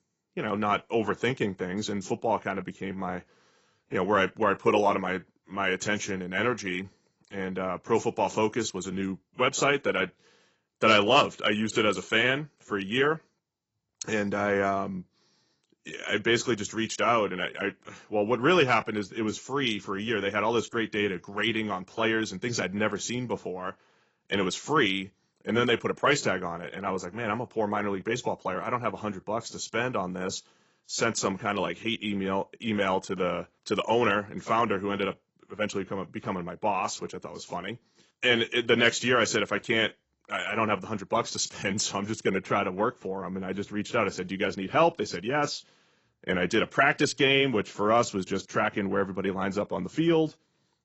you know not overthinking things and football kind of became my you know where i where i put a lot of my my attention and energy and uh pro football focus was a new website that i'd that I loved. I used it as a fan for a year and I, um, I basically just reached out and I, I, well, what really happened is it was free for a year. They had all this great data grading on players and things I'd never seen before. And it was free. And then they put a price tag on it. And I was like, man, I'm a poor minor league baseball player. I don't have a hundred bucks to spend on this. Sent some kind of like hate email, email to the, to the owner and founder who ended up eventually becoming, becoming my boss, which I thought was funny. And it, the next year I said, if I can't, i don't have the hundred bucks to spend so i'm just going to try to work for them and i just reached out i said do you guys need help they said yes and i did a practice game which for us was just tracking where everybody lines up on the field